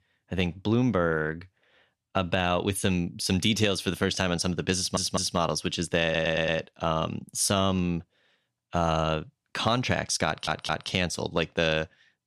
I think, Bloomberg about with some some details for the first time on some of the business models, which is that um, some uh, contracts got canceled, like the.